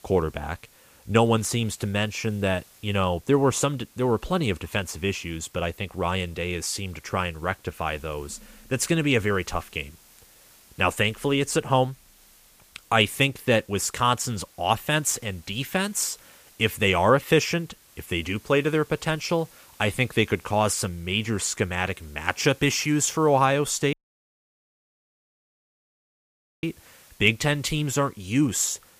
quarterback. No one seems to mention that, you know, there were some there were plenty of defensive issues, but I think Ryan Day has seemed to try and rectify those. That's going to be a very tough game. Now thankfully it's at home. I think that Wisconsin's offense and defense, if they are efficient, if they do play to their potential, I think they could cause some major schematic matchup issues for Ohio State. Big 10 teams aren't used